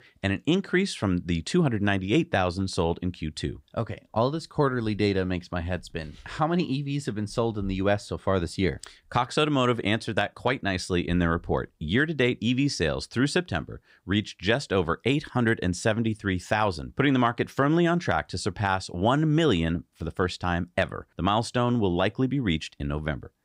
and an increase from the 298,000 sold in Q2. Okay, all this quarterly data makes my head spin. How many EVs have been sold in the U.S. so far this year? Cox Automotive answered that quite nicely in their report. Year to date EV sales through September reached just over 873,000, putting the market firmly on track to surpass 1 million for the first. Time ever. The milestone will likely be reached in November.